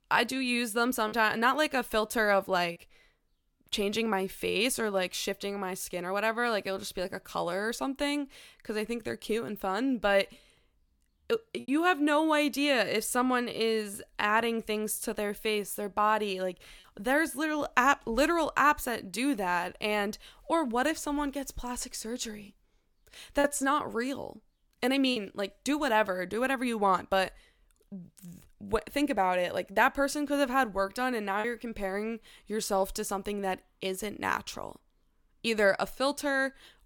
i do use them sometimes not like a filter of like changing my face or like shifting my skin or whatever like it'll just be like a color or something because i think they're cute and fun but it, you have no idea if someone is adding things to their face their body like there's little app literal apps that do that and or what if someone gets plastic surgery that's not real and i mean like do whatever do whatever you want but think about it like that person could have had work done and now you're comparing yourself to something that isn't natural either a filter